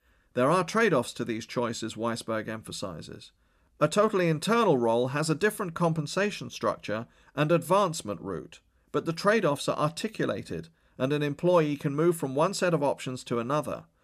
There are trade-offs to these choices, Weisberg emphasizes. A totally internal role has a different compensation structure and advancement route. But the trade-offs are articulated, and an employee can move from one set of options to another.